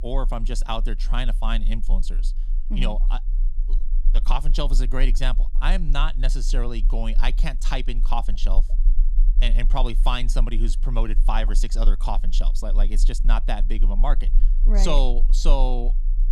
or if i'm just out there trying to find influencers mm-hmm. you know I, the coffin shelf is a great example i am not necessarily going i can't type in coffin shelf and, and probably find somebody who's promoted five or six other coffin shelves. Like, like it's just not that big of a market. Right. So, so